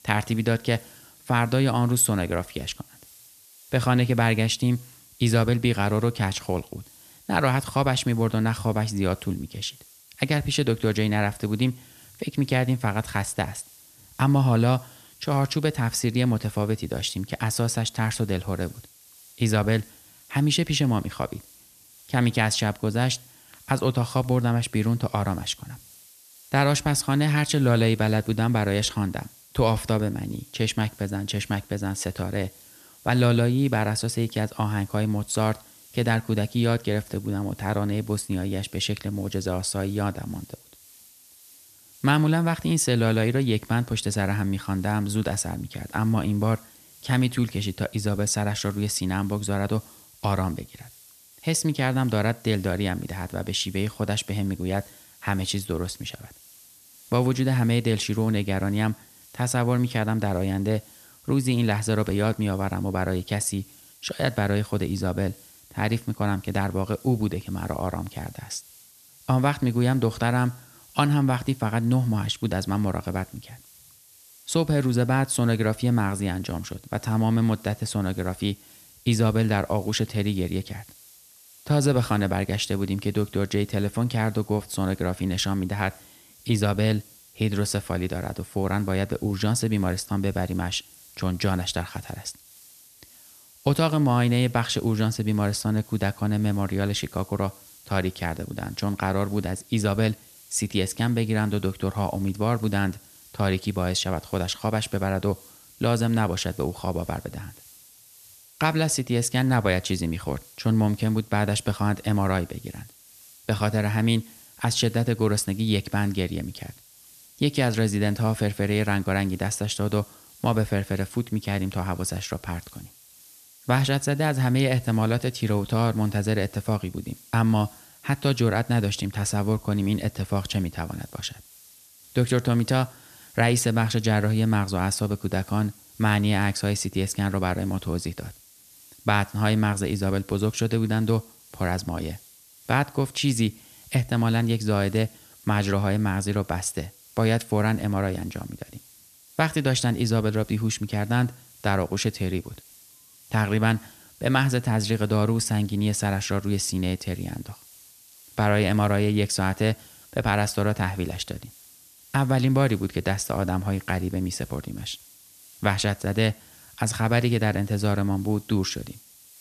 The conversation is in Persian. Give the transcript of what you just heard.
ترتیبی داد که فردای آن روز سونوگرافیاش کند به خانه که برگشتیم ایزابل بیقرار و کج خلق بود نه راحت خوابش میبرد و نه خوابش زیاد طول میکشید اگر پیش دکتر جی نرفته بودیم فکر می کردیم فقط خسته است. اما حالا چهارچوب تفسیری متفاوتی داشتیم که اساسش ترس و دلهوره بود. ایزابل همیشه پیش ما می خوابید. کمی که از شب گذشت از اتاق بردمش بیرون تا آرامش کنم. در آشپزخانه هر چه لالایی بلد بودم برایش خواندم. تو آفتاب منی، چشمک بزن، چشمک بزن ستاره و لالایی بر اساس یکی از آهنگهای موزارت که در کودکی یاد گرفته بودم و ترانه بوسنیاییش به شکل معجزه آسایی یادم بود. معمولا وقتی این سلالایی را یک پشت سر هم میخواندم زود اثر میکرد اما این بار کمی طول کشید تا ایزابل سرش را روی سینهام بگذارد و آرام بگیرد حس میکردم دارد دلداریام میدهد و به شیوه خودش بهم هم میگوید همه چیز درست میشود با وجود همه دلشیرو و نگرانیام تصور میکردم در آینده روزی این لحظه را به یاد میآورم و برای کسی شاید برای خود ایزابل تعریف میکنم که در واقع او بوده که مرا آرام کرده است آن وقت میگویم دخترم آن هم وقتی فقط نه ماهش بود از من مراقبت میکرد. صبح روز بعد سونوگرافی مغزی انجام شد و تمام مدت سونوگرافی ایزابل در آغوش تری گریه کرد. تازه به خانه برگشته بودیم که دکتر جی تلفن کرد و گفت سونوگرافی نشان میدهد ایزابل هیدروسفالی دارد و فوراً باید به اورژانس بیمارستان ببریمش چون جانش در خطر است. اتاق معاینه بخش اورژانس بیمارستان کودکان مموریال شیکاگو را تاریک کرده بودند چون قرار بود از ایزابل سی تی اسکن بگیرند و دکترها امیدوار بودند تاریکی باعث شود خودش خوابش ببرد و لازم نباشد به او خواب آور بدهند قبل از سی تی اسکن نباید چیزی میخورد چون ممکن بود بعدش بخواهند امارای بگیرند به خاطر همین از شدت گرسنگی یک بند گریه میکرد یکی از رزیدنت ها فرفره رنگارنگی دستش داد و ما به فرفره فوت میکردیم تا حواسش را پرت کنیم وحشت زده از همه احتمالات تیروتار منتظر اتفاقی بودیم اما حتی جرأت نداشتیم تصور کنیم این اتفاق چه میتواند باشد دکتر تومیتا رئیس بخش جراحی مغز و اعصاب کودکان معنی عکس های سی تی اسکن را برای ما توضیح داد بطن های مغز ایزابل بزرگ شده بودند و پر از مایه بعد گفت چیزی احتمالا یک زایده مجراهای مغزی را بسته باید فورا امارای انجام میدادیم وقتی داشتند ایزابل را بیهوش میکردند در آغوش تری بود تقریبا به محض تزریق دارو سنگینی سرش را روی سینه تری انداخت برای امارای یک ساعته به پرستارا تحویلش دادیم. اولین باری بود که دست آدم های قریبه می سپردیمش. وحشت زده از خبری که در انتظارمان بود دور شدیم.